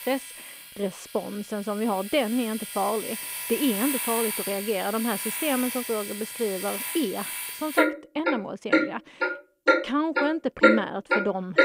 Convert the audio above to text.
som vi har, den är inte farlig. Det är inte farligt att reagera. De här systemen som Roger beskriver är som sagt ändamålsenliga. Kanske inte primärt för de